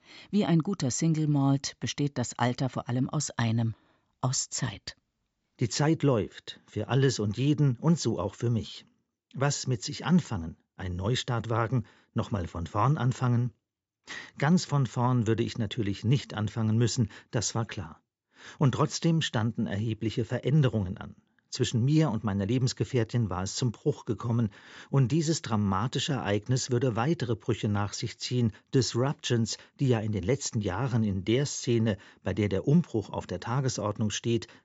Wie ein guter Single malt besteht das Alter vor allem aus einem, aus Zeit. Die Zeit läuft für alles und jeden und so auch für mich. Was mit sich anfangen? Ein Neustart wagen? Nochmal von vorn anfangen? Ganz von vorn würde ich natürlich nicht anfangen müssen, das war klar. Und trotzdem standen erhebliche Veränderungen an. Zwischen mir und meiner Lebensgefährtin war es zum Bruch gekommen, und dieses dramatische Ereignis würde weitere Brüche nach sich ziehen, Disruptions, die ja in den letzten Jahren in der Szene, bei der der Umbruch auf der Tagesordnung steht,